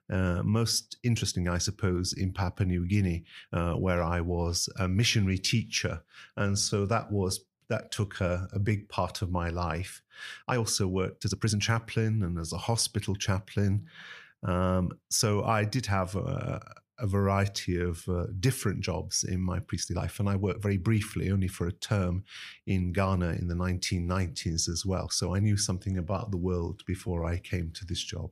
Uh, most interesting, I suppose, in Papua New Guinea, uh, where I was a missionary teacher, and so that was that took a, a big part of my life. I also worked as a prison chaplain and as a hospital chaplain. Um, so, I did have uh, a variety of uh, different jobs in my priestly life, and I worked very briefly, only for a term, in Ghana in the 1990s as well. So, I knew something about the world before I came to this job.